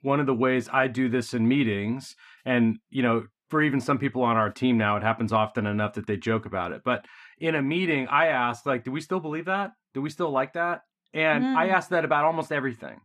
one of the ways i do this in meetings and you know for even some people on our team now it happens often enough that they joke about it but in a meeting i ask like do we still believe that do we still like that and i asked that about almost everything